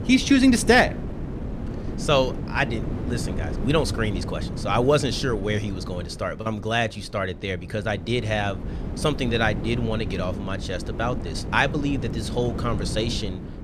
he's choosing to stay. So I didn't listen, guys, we don't screen these questions. So I wasn't sure where he was going to start, but I'm glad you started there because I did have something that I did want to get off of my chest about this. I believe that this whole conversation